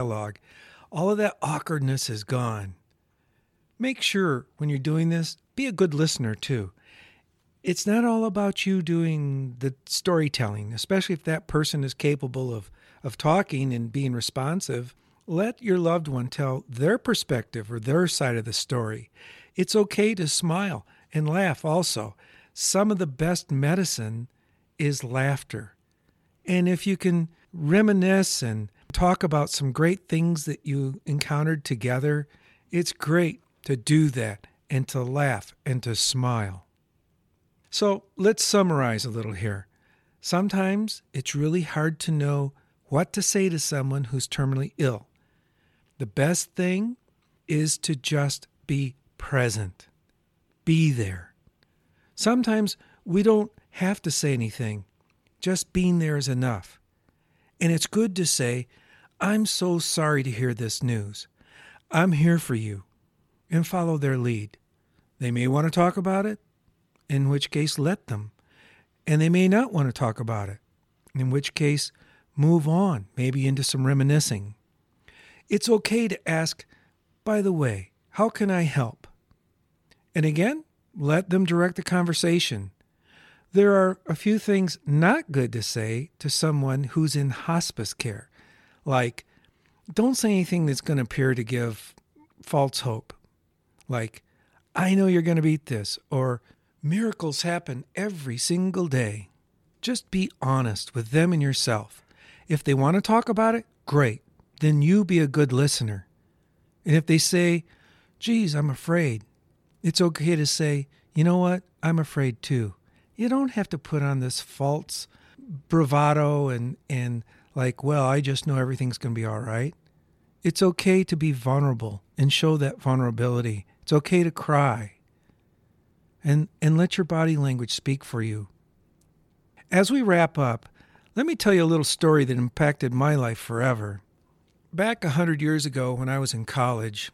all of that awkwardness is gone make sure when you're doing this be a good listener too it's not all about you doing the storytelling especially if that person is capable of of talking and being responsive let your loved one tell their perspective or their side of the story. It's okay to smile and laugh also. Some of the best medicine is laughter. And if you can reminisce and talk about some great things that you encountered together, it's great to do that and to laugh and to smile. So let's summarize a little here. Sometimes it's really hard to know what to say to someone who's terminally ill. The best thing is to just be present. Be there. Sometimes we don't have to say anything. Just being there is enough. And it's good to say, I'm so sorry to hear this news. I'm here for you. And follow their lead. They may want to talk about it, in which case, let them. And they may not want to talk about it, in which case, move on, maybe into some reminiscing. It's okay to ask, by the way, how can I help? And again, let them direct the conversation. There are a few things not good to say to someone who's in hospice care. Like, don't say anything that's going to appear to give false hope. Like, I know you're going to beat this. Or, miracles happen every single day. Just be honest with them and yourself. If they want to talk about it, great. Then you be a good listener. And if they say, geez, I'm afraid, it's okay to say, you know what? I'm afraid too. You don't have to put on this false bravado and, and like, well, I just know everything's going to be all right. It's okay to be vulnerable and show that vulnerability. It's okay to cry and, and let your body language speak for you. As we wrap up, let me tell you a little story that impacted my life forever. Back a hundred years ago, when I was in college,